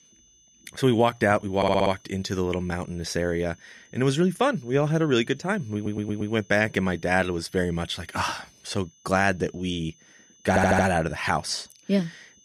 So we walked out. We walked into the little mountainous area, and it was really fun. We all had a really good time. We went back, and my dad was very much like, "Ah, oh, so glad that we got out of the house."